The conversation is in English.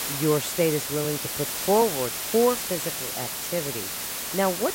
your state is willing to put forward for physical activity. Now, what